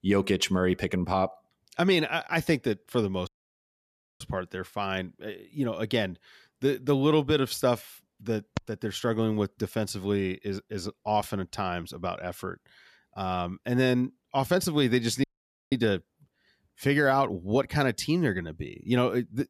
Jokic Murray pick and pop? I mean, I, I think that for the most part they're fine. You know, again, the the little bit of stuff that. That they're struggling with defensively is, is often at times about effort, um, and then offensively they just need to figure out what kind of team they're going to be. You know, the,